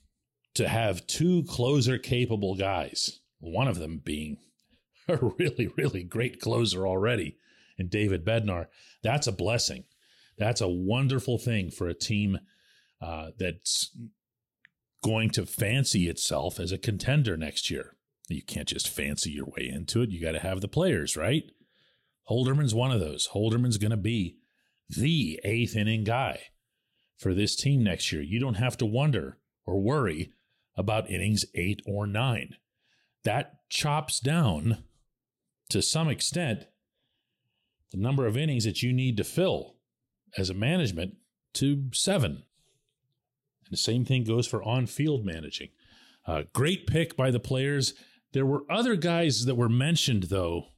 to have two closer capable guys. One of them being a really, really great closer already, and David Bednar. That's a blessing. That's a wonderful thing for a team uh, that's going to fancy itself as a contender next year. You can't just fancy your way into it. You got to have the players, right? Holderman's one of those. Holderman's going to be the eighth inning guy for this team next year. You don't have to wonder or worry about innings eight or nine. That chops down to some extent the number of innings that you need to fill as a management to seven. And the same thing goes for on field managing. Uh, great pick by the players. There were other guys that were mentioned, though,